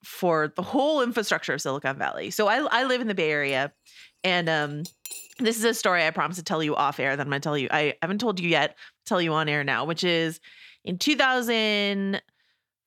for the whole infrastructure of Silicon Valley. So I, I live in the Bay Area, and um, this is a story I promise to tell you off air that I'm going to tell you. I haven't told you yet. I'll tell you on air now, which is. In